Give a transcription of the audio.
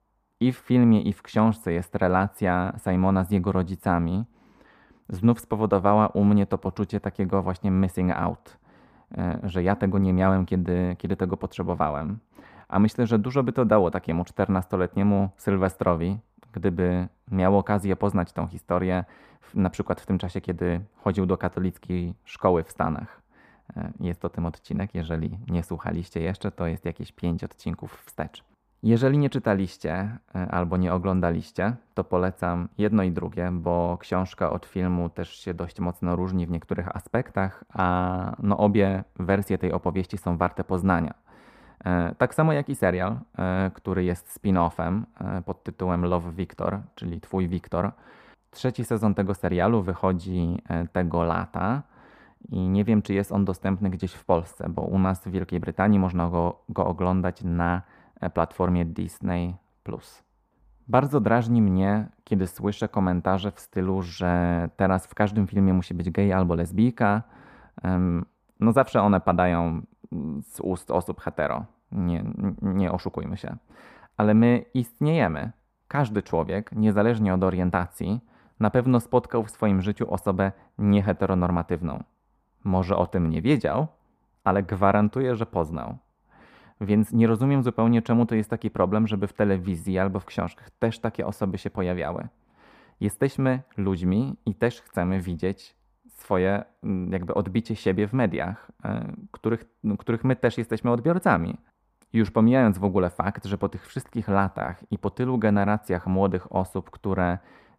i w filmie, i w książce jest relacja Simona z jego rodzicami, znów spowodowała u mnie to poczucie takiego właśnie missing out. Że ja tego nie miałem, kiedy, kiedy tego potrzebowałem. A myślę, że dużo by to dało takiemu 14-letniemu Sylwestrowi, gdyby miał okazję poznać tą historię, na przykład w tym czasie, kiedy chodził do katolickiej szkoły w Stanach. Jest o tym odcinek. Jeżeli nie słuchaliście jeszcze, to jest jakieś 5 odcinków wstecz. Jeżeli nie czytaliście albo nie oglądaliście, to polecam jedno i drugie, bo książka od filmu też się dość mocno różni w niektórych aspektach, a no obie wersje tej opowieści są warte poznania. Tak samo jak i serial, który jest spin-offem pod tytułem Love Victor, czyli Twój Wiktor. Trzeci sezon tego serialu wychodzi tego lata, i nie wiem, czy jest on dostępny gdzieś w Polsce, bo u nas w Wielkiej Brytanii można go, go oglądać na Platformie Disney. Bardzo drażni mnie, kiedy słyszę komentarze w stylu: że teraz w każdym filmie musi być gej albo lesbijka. No, zawsze one padają z ust osób hetero, nie, nie oszukujmy się. Ale my istniejemy. Każdy człowiek, niezależnie od orientacji, na pewno spotkał w swoim życiu osobę nieheteronormatywną. Może o tym nie wiedział, ale gwarantuję, że poznał. Więc nie rozumiem zupełnie, czemu to jest taki problem, żeby w telewizji albo w książkach też takie osoby się pojawiały. Jesteśmy ludźmi i też chcemy widzieć swoje jakby odbicie siebie w mediach, których, których my też jesteśmy odbiorcami. Już pomijając w ogóle fakt, że po tych wszystkich latach i po tylu generacjach młodych osób, które